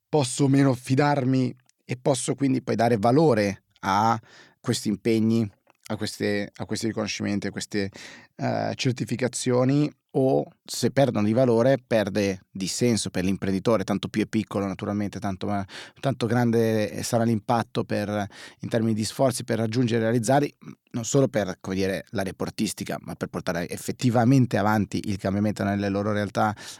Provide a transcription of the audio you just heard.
posso meno fidarmi e posso quindi poi dare valore a questi impegni a, queste, a questi riconoscimenti a queste eh, certificazioni o se perdono di valore perde di senso per l'imprenditore tanto più è piccolo naturalmente tanto, tanto grande sarà l'impatto per, in termini di sforzi per raggiungere e realizzare non solo per cogliere la reportistica ma per portare effettivamente avanti il cambiamento nelle loro realtà